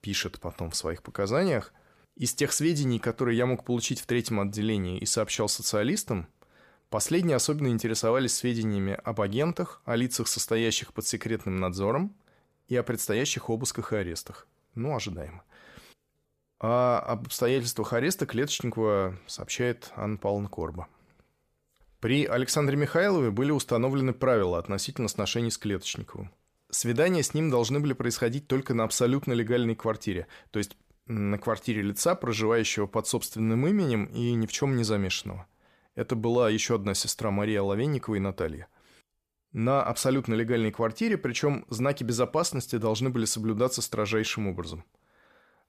пишет потом в своих показаниях, из тех сведений, которые я мог получить в третьем отделении и сообщал социалистам, последние особенно интересовались сведениями об агентах, о лицах, состоящих под секретным надзором, и о предстоящих обысках и арестах. Ну, ожидаемо. А об обстоятельствах ареста Клеточникова сообщает Анна Павловна Корба. При Александре Михайлове были установлены правила относительно отношений с Клеточниковым. Свидания с ним должны были происходить только на абсолютно легальной квартире, то есть на квартире лица, проживающего под собственным именем и ни в чем не замешанного. Это была еще одна сестра Мария Лавенникова и Наталья на абсолютно легальной квартире, причем знаки безопасности должны были соблюдаться строжайшим образом.